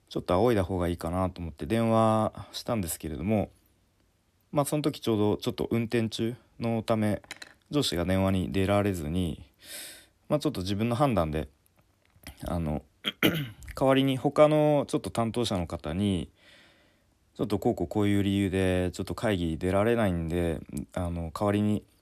ちょっと仰いだ方がいいかなと思って電話したんですけれども、まあ、その時ちょうどちょっと運転中のため。上司が電話に出られずにまあちょっと自分の判断であの 代わりに他のちょっと担当者の方にちょっとこうこうこういう理由でちょっと会議出られないんであの代わりに